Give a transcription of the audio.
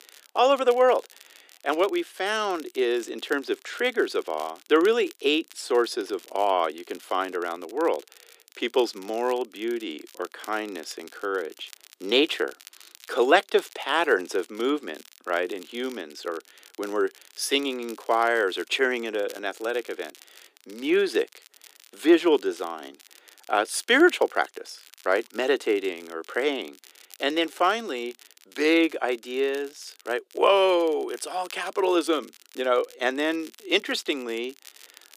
all over the world. And what we found is, in terms of triggers of awe, there are really eight sources of awe you can find around the world people's moral beauty or kindness and courage, nature, collective patterns of movement, right, in humans or when we're singing in choirs or cheering at a, an athletic event, music, visual design, uh, spiritual practice, right? Meditating or praying. And then finally, big ideas, right? Whoa, it's all capitalism, you know? And then interestingly,